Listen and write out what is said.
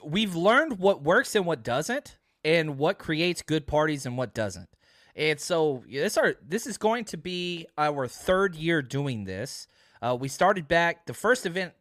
we've learned what works and what doesn't. And what creates good parties and what doesn't. And so this, are, this is going to be our third year doing this. Uh, we started back, the first event